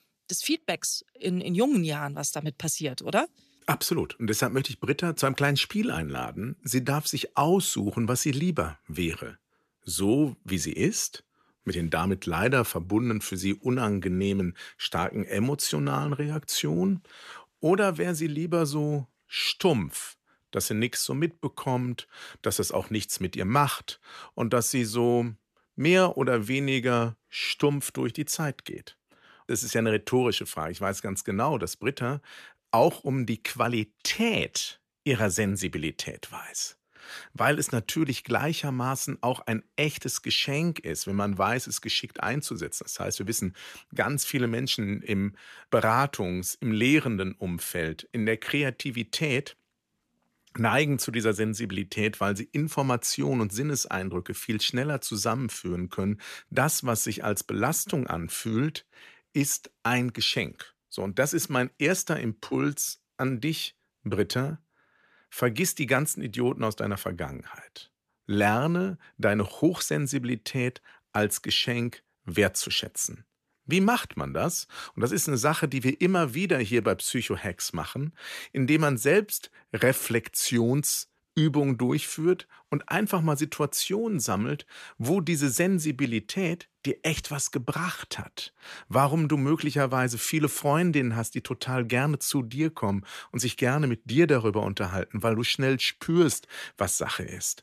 des Feedbacks in, in jungen Jahren, was damit passiert, oder? Absolut. Und deshalb möchte ich Britta zu einem kleinen Spiel einladen. Sie darf sich aussuchen, was sie lieber wäre. So wie sie ist, mit den damit leider verbundenen für sie unangenehmen, starken emotionalen Reaktionen. Oder wäre sie lieber so stumpf, dass sie nichts so mitbekommt, dass es auch nichts mit ihr macht und dass sie so mehr oder weniger stumpf durch die Zeit geht? Das ist ja eine rhetorische Frage. Ich weiß ganz genau, dass Britta auch um die Qualität ihrer Sensibilität weiß. Weil es natürlich gleichermaßen auch ein echtes Geschenk ist, wenn man weiß, es geschickt einzusetzen. Das heißt, wir wissen, ganz viele Menschen im Beratungs-, im lehrenden Umfeld, in der Kreativität neigen zu dieser Sensibilität, weil sie Informationen und Sinneseindrücke viel schneller zusammenführen können. Das, was sich als Belastung anfühlt, ist ein Geschenk. So, und das ist mein erster Impuls an dich, Britta. Vergiss die ganzen Idioten aus deiner Vergangenheit. Lerne deine Hochsensibilität als Geschenk wertzuschätzen. Wie macht man das? Und das ist eine Sache, die wir immer wieder hier bei Psychohex machen, indem man selbst Reflektions- Übung durchführt und einfach mal Situationen sammelt, wo diese Sensibilität dir echt was gebracht hat. Warum du möglicherweise viele Freundinnen hast, die total gerne zu dir kommen und sich gerne mit dir darüber unterhalten, weil du schnell spürst, was Sache ist.